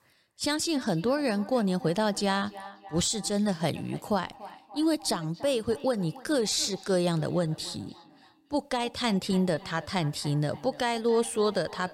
。相信很多人过年回到家，不是真的很愉快，因为长辈会问你各式各样的问题，不该探听的他探听了，不该啰嗦的他